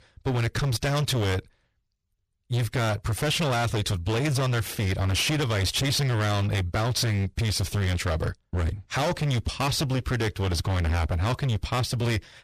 but when it comes down to it, You've got professional athletes with blades on their feet on a sheet of ice chasing around a bouncing piece of three-inch rubber. Right. How can you possibly predict what is going to happen? How can you possibly